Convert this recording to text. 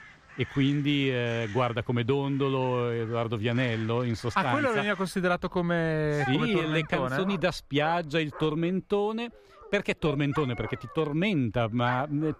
E quindi eh, guarda come Dondolo Edoardo Vianello in sostanza Ah quello viene considerato come, sì, come tormentone Sì le canzoni da spiaggia, il tormentone Perché tormentone? Perché ti tormenta Ma